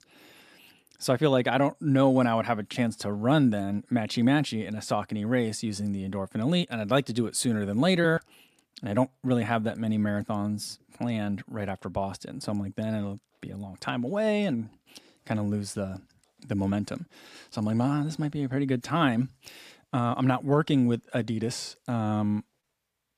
So I feel like I don't know when I would have a chance to run then matchy matchy in a Saucony race using the Endorphin Elite. And I'd like to do it sooner than later. And I don't really have that many marathons planned right after Boston. So I'm like, then it'll be a long time away and kind of lose the, the momentum. So I'm like, this might be a pretty good time. Uh, I'm not working with Adidas um,